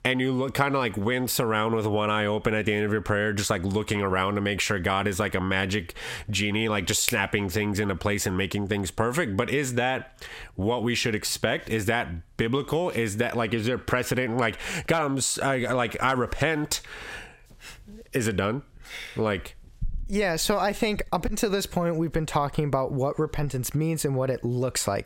and you look kind of like wince around with one eye open at the end of your prayer just like looking around to make sure god is like a magic genie like just snapping things into place and making things perfect but is that what we should expect is that biblical. Is that like is there precedent? Like God, I'm, I like I repent. Is it done? Like yeah. So I think up until this point we've been talking about what repentance means and what it looks